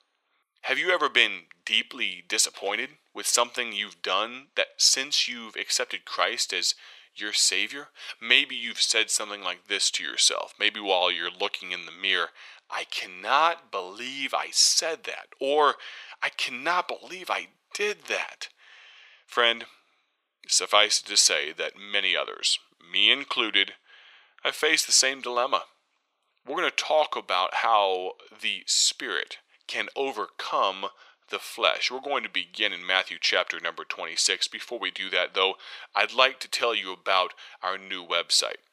Have you ever been deeply disappointed with something you've done that since you've accepted Christ as? Your Savior? Maybe you've said something like this to yourself. Maybe while you're looking in the mirror, I cannot believe I said that, or I cannot believe I did that. Friend, suffice it to say that many others, me included, have faced the same dilemma. We're going to talk about how the Spirit can overcome the flesh. We're going to begin in Matthew chapter number 26. Before we do that though, I'd like to tell you about our new website.